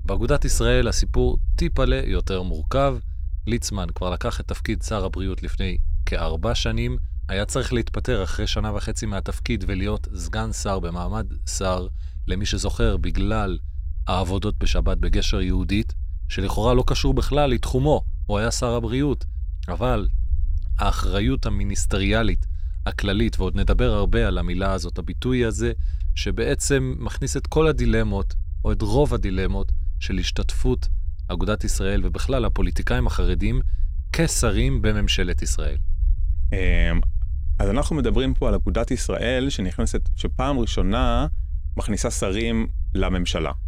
באגודת ישראל הסיפור טיפ יותר מורכב. ליצמן כבר לקח את תפקיד שר הבריאות לפני כארבע שנים. היה צריך להתפטר אחרי שנה וחצי מהתפקיד ולהיות סגן שר במעמד שר, למי שזוכר, בגלל העבודות בשבת בגשר יהודית, שלכאורה לא קשור בכלל לתחומו, הוא היה שר הבריאות, אבל האחריות המיניסטריאלית הכללית, ועוד נדבר הרבה על המילה הזאת, הביטוי הזה, שבעצם מכניס את כל הדילמות, או את רוב הדילמות, של השתתפות אגודת ישראל, ובכלל הפוליטיקאים החרדים, כשרים בממשלת ישראל. <אם-> אז אנחנו מדברים פה על אגודת ישראל שנכנסת, שפעם ראשונה מכניסה שרים לממשלה.